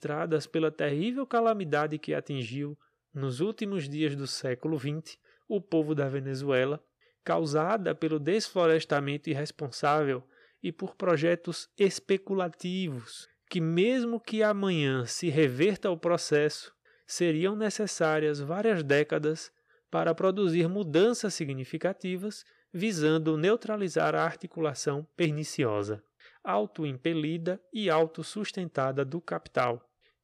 pela terrível calamidade que atingiu, nos últimos dias do século XX, o povo da Venezuela, causada pelo desflorestamento irresponsável e por projetos especulativos, que, mesmo que amanhã se reverta o processo, seriam necessárias várias décadas para produzir mudanças significativas. Visando neutralizar a articulação perniciosa, auto-impelida e auto-sustentada do capital,